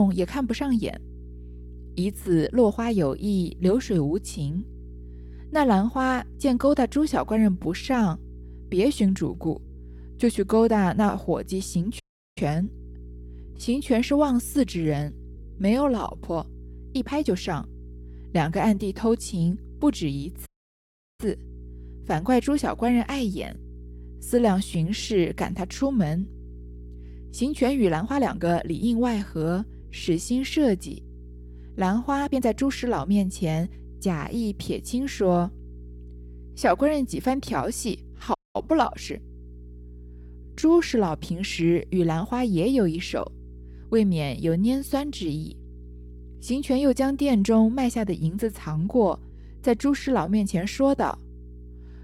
也看不上眼。以此落花有意，流水无情。那兰花见勾搭朱小官人不上，别寻主顾，就去勾搭那伙计行权。邢权是忘四之人，没有老婆，一拍就上，两个暗地偷情不止一次，反怪朱小官人碍眼，思量巡视赶他出门。邢权与兰花两个里应外合，使心设计，兰花便在朱石老面前假意撇清说：“小官人几番调戏，好不老实。”朱石老平时与兰花也有一手。未免有拈酸之意。行权又将店中卖下的银子藏过，在朱石老面前说道